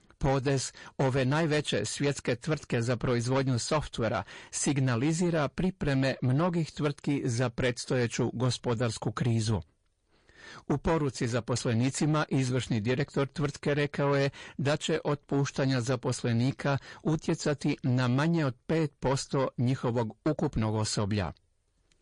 Podes, ove najveće svjetske tvrtke za proizvodnju softvera signalizira pripreme mnogih tvrtki za predstojeću gospodarsku krizu. U poruci zaposlenicima izvršni direktor tvrtke rekao je da će otpuštanja zaposlenika utjecati na manje od 5% njihovog ukupnog osoblja.